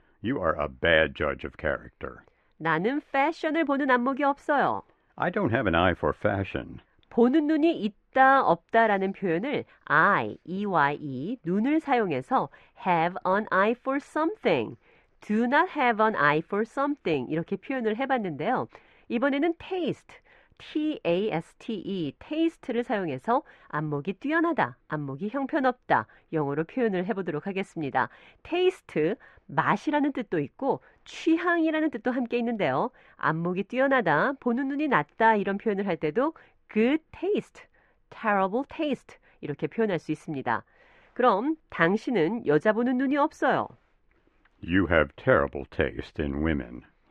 You are a bad judge of character. 나는 패션을 보는 안목이 없어요. I don't have an eye for fashion. 보는 눈이 있다 없다라는 표현을 I E Y E 눈을 사용해서 have an eye for something. Do not have an eye for something. 이렇게 표현을 해봤는데요. 이번에는 taste. T-A-S-T-E. taste를 사용해서 안목이 뛰어나다. 안목이 형편없다. 영어로 표현을 해보도록 하겠습니다. taste. 맛이라는 뜻도 있고 취향이라는 뜻도 함께 있는데요. 안목이 뛰어나다. 보는 눈이 낫다. 이런 표현을 할 때도 good taste. terrible taste. 이렇게 표현할 수 있습니다. 그럼 당신은 여자 보는 눈이 없어요. You have terrible taste in women.